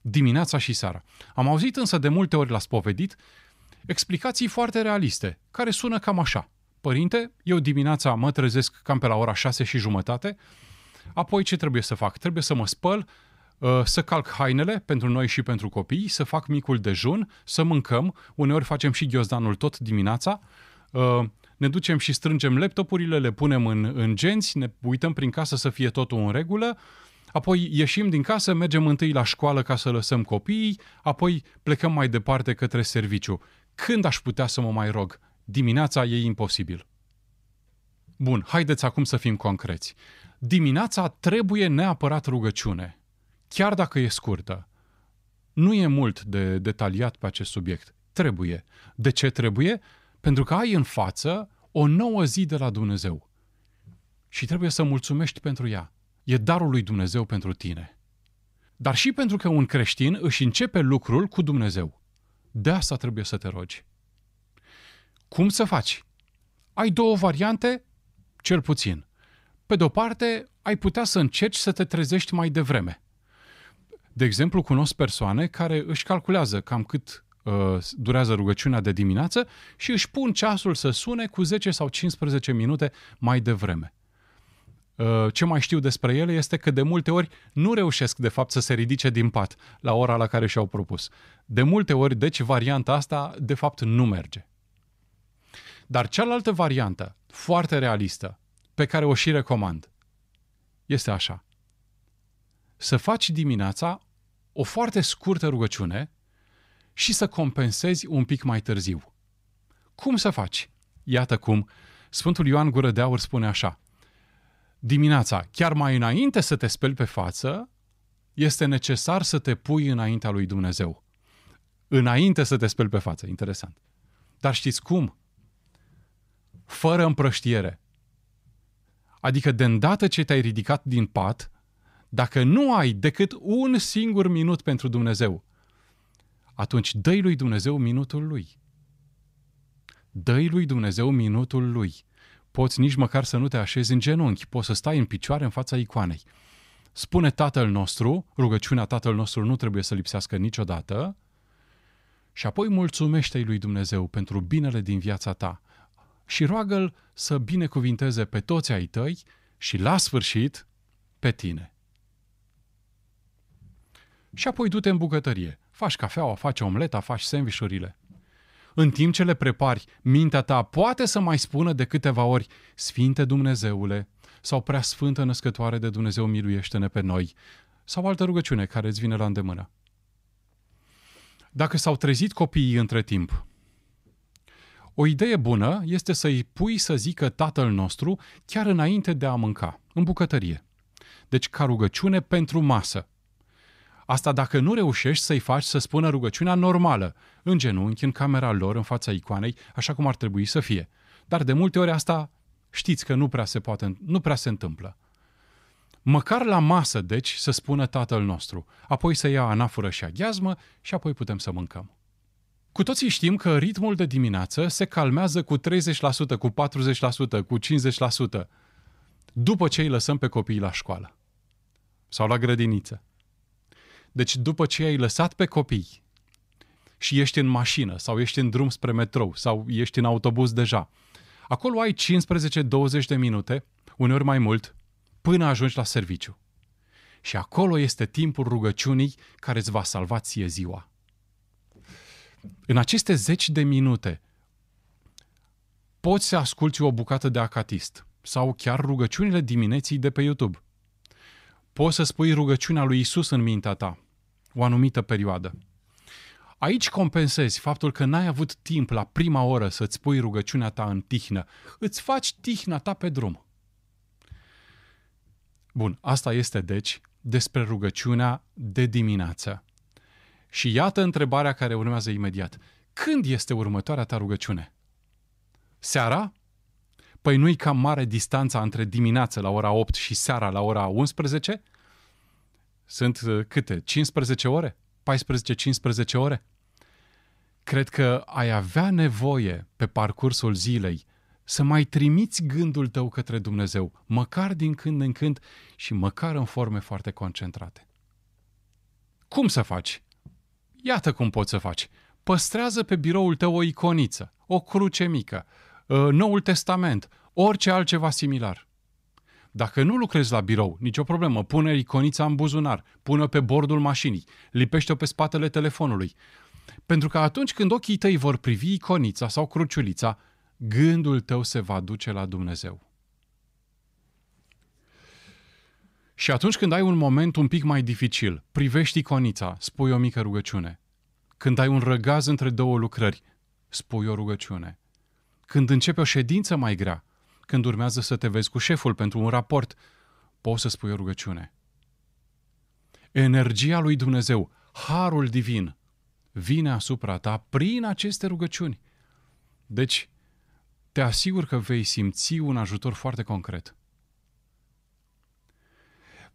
Dimineața și seara. Am auzit însă de multe ori la spovedit explicații foarte realiste, care sună cam așa. Părinte, eu dimineața mă trezesc cam pe la ora 6 și jumătate, apoi ce trebuie să fac? Trebuie să mă spăl, să calc hainele pentru noi și pentru copii, să fac micul dejun, să mâncăm, uneori facem și ghiozdanul tot dimineața. Ne ducem și strângem laptopurile, le punem în, în genți, ne uităm prin casă să fie totul în regulă, apoi ieșim din casă, mergem întâi la școală ca să lăsăm copiii, apoi plecăm mai departe către serviciu. Când aș putea să mă mai rog? Dimineața e imposibil. Bun, haideți acum să fim concreți. Dimineața trebuie neapărat rugăciune, chiar dacă e scurtă. Nu e mult de detaliat pe acest subiect. Trebuie. De ce trebuie? Pentru că ai în față o nouă zi de la Dumnezeu. Și trebuie să mulțumești pentru ea. E darul lui Dumnezeu pentru tine. Dar și pentru că un creștin își începe lucrul cu Dumnezeu. De asta trebuie să te rogi. Cum să faci? Ai două variante, cel puțin. Pe de-o parte, ai putea să încerci să te trezești mai devreme. De exemplu, cunosc persoane care își calculează cam cât durează rugăciunea de dimineață și își pun ceasul să sune cu 10 sau 15 minute mai devreme. Ce mai știu despre ele este că de multe ori nu reușesc de fapt să se ridice din pat la ora la care și-au propus. De multe ori, deci, varianta asta de fapt nu merge. Dar cealaltă variantă, foarte realistă, pe care o și recomand, este așa. Să faci dimineața o foarte scurtă rugăciune, și să compensezi un pic mai târziu. Cum să faci? Iată cum Sfântul Ioan Gurădea îl spune așa. Dimineața, chiar mai înainte să te speli pe față, este necesar să te pui înaintea lui Dumnezeu. Înainte să te speli pe față. Interesant. Dar știți cum? Fără împrăștiere. Adică de îndată ce te-ai ridicat din pat, dacă nu ai decât un singur minut pentru Dumnezeu, atunci dă lui Dumnezeu minutul lui. Dăi lui Dumnezeu minutul lui. Poți nici măcar să nu te așezi în genunchi, poți să stai în picioare în fața icoanei. Spune Tatăl nostru, rugăciunea Tatăl nostru nu trebuie să lipsească niciodată, și apoi mulțumește-i lui Dumnezeu pentru binele din viața ta și roagă-l să binecuvinteze pe toți ai tăi și la sfârșit pe tine. Și apoi du-te în bucătărie. Faci cafeaua, faci omleta, faci sandvișurile. În timp ce le prepari, mintea ta poate să mai spună de câteva ori Sfinte Dumnezeule sau prea sfântă născătoare de Dumnezeu miluiește-ne pe noi sau altă rugăciune care îți vine la îndemână. Dacă s-au trezit copiii între timp, o idee bună este să-i pui să zică tatăl nostru chiar înainte de a mânca, în bucătărie. Deci ca rugăciune pentru masă, Asta dacă nu reușești să-i faci să spună rugăciunea normală, în genunchi, în camera lor, în fața icoanei, așa cum ar trebui să fie. Dar de multe ori asta știți că nu prea se, poate, nu prea se întâmplă. Măcar la masă, deci, să spună tatăl nostru, apoi să ia anafură și aghiazmă și apoi putem să mâncăm. Cu toții știm că ritmul de dimineață se calmează cu 30%, cu 40%, cu 50% după ce îi lăsăm pe copiii la școală sau la grădiniță. Deci, după ce ai lăsat pe copii, și ești în mașină, sau ești în drum spre metrou, sau ești în autobuz deja, acolo ai 15-20 de minute, uneori mai mult, până ajungi la serviciu. Și acolo este timpul rugăciunii care îți va salva ție ziua. În aceste zeci de minute, poți să asculti o bucată de acatist, sau chiar rugăciunile dimineții de pe YouTube. Poți să spui rugăciunea lui Isus în mintea ta, o anumită perioadă. Aici compensezi faptul că n-ai avut timp la prima oră să-ți pui rugăciunea ta în tihnă, îți faci tihna ta pe drum. Bun, asta este, deci, despre rugăciunea de dimineață. Și iată întrebarea care urmează imediat. Când este următoarea ta rugăciune? Seara? Păi nu-i cam mare distanța între dimineața la ora 8 și seara la ora 11? Sunt câte? 15 ore? 14-15 ore? Cred că ai avea nevoie, pe parcursul zilei, să mai trimiți gândul tău către Dumnezeu, măcar din când în când și măcar în forme foarte concentrate. Cum să faci? Iată cum poți să faci. Păstrează pe biroul tău o iconiță, o cruce mică, Noul Testament, orice altceva similar. Dacă nu lucrezi la birou, nicio problemă. Pune iconița în buzunar, pune-o pe bordul mașinii, lipește-o pe spatele telefonului. Pentru că atunci când ochii tăi vor privi iconița sau cruciulița, gândul tău se va duce la Dumnezeu. Și atunci când ai un moment un pic mai dificil, privești iconița, spui o mică rugăciune. Când ai un răgaz între două lucrări, spui o rugăciune. Când începe o ședință mai grea, când urmează să te vezi cu șeful pentru un raport, poți să spui o rugăciune. Energia lui Dumnezeu, harul divin, vine asupra ta prin aceste rugăciuni. Deci, te asigur că vei simți un ajutor foarte concret.